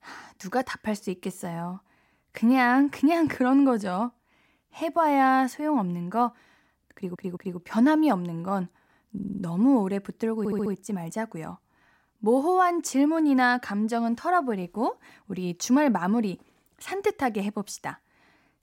누가 답할 수 있겠어요. 그냥, 그냥 그런 거죠. 해봐야 소용없는 거 그리고 변함이 없는 건 너무 오래 붙들고 있지 말자고요 모호한 질문이나 감정은 털어버리고 우리 주말 마무리 산뜻하게 해봅시다.